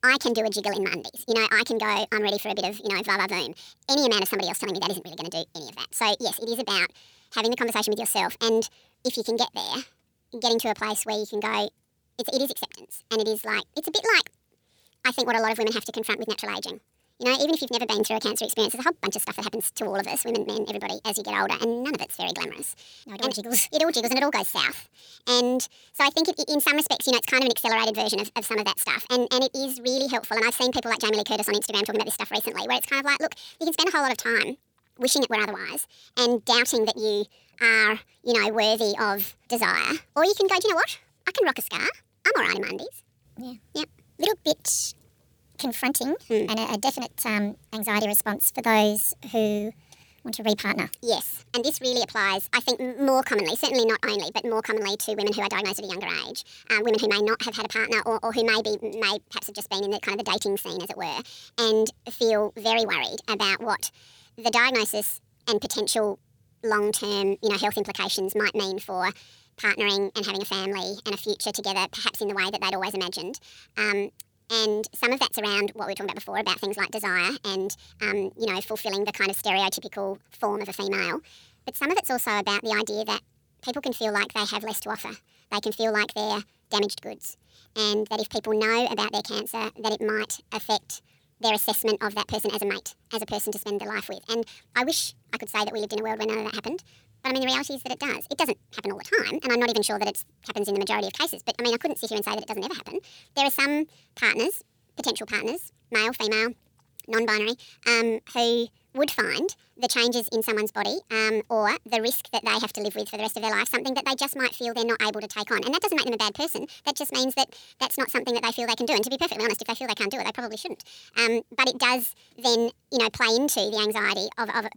I can do a jiggle in Mondays. You know, I can go, I'm ready for a bit of, you know, va va voom Any amount of somebody else telling me that isn't really going to do any of that. So, yes, it is about. Having the conversation with yourself and if you can get there, getting to a place where you can go, it's it is acceptance. And it is like it's a bit like I think what a lot of women have to confront with natural ageing. You know, even if you've never been through a cancer experience, there's a whole bunch of stuff that happens to all of us, women, men, everybody, as you get older, and none of it's very glamorous. No, it all and jiggles. It all jiggles and it all goes south. And so I think it, it, in some respects, you know, it's kind of an accelerated version of of some of that stuff, and and it is really helpful. And I've seen people like Jamie Lee Curtis on Instagram talking about this stuff recently, where it's kind of like, look, you can spend a whole lot of time wishing it were otherwise, and doubting that you are, you know, worthy of desire, or you can go, do you know what? I can rock a scar. I'm alright in my undies. Yeah. Yeah. Little bit. Confronting hmm. and a, a definite um, anxiety response for those who want to repartner. Yes, and this really applies, I think, more commonly. Certainly not only, but more commonly to women who are diagnosed at a younger age, um, women who may not have had a partner or, or who may, be, may perhaps have just been in the kind of the dating scene, as it were, and feel very worried about what the diagnosis. And potential long-term, you know, health implications might mean for partnering and having a family and a future together, perhaps in the way that they'd always imagined. Um, and some of that's around what we were talking about before about things like desire and, um, you know, fulfilling the kind of stereotypical form of a female. But some of it's also about the idea that people can feel like they have less to offer. They can feel like they're damaged goods, and that if people know about their cancer, that it might affect their assessment of that person as a mate, as a person to spend their life with. And I wish I could say that we lived in a world where none of that happened, but I mean, the reality is that it does. It doesn't happen all the time, and I'm not even sure that it happens in the majority of cases, but I mean, I couldn't sit here and say that it doesn't ever happen. There are some partners. Potential partners, male, female, non binary, um, who would find the changes in someone's body um, or the risk that they have to live with for the rest of their life something that they just might feel they're not able to take on. And that doesn't make them a bad person, that just means that that's not something that they feel they can do. And to be perfectly honest, if they feel they can't do it, they probably shouldn't. Um, but it does then you know, play into the anxiety of, of a,